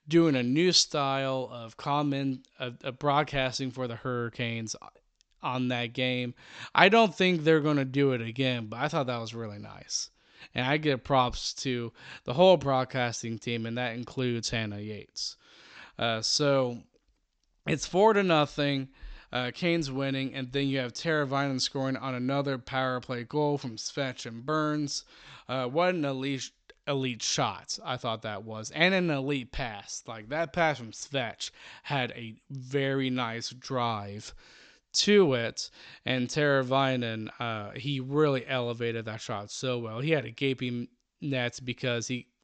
doing a new style of comment, of, of broadcasting for the Hurricanes on that game. I don't think they're gonna do it again, but I thought that was really nice. And I give props to the whole broadcasting team, and that includes Hannah Yates. Uh, so it's four to nothing. Uh, Kane's winning and then you have Tara Vinon scoring on another power play goal from Svetch and Burns. Uh what an elite elite shot I thought that was and an elite pass. Like that pass from Svetch had a very nice drive to it and Tara Vinen, uh he really elevated that shot so well he had a gaping net because he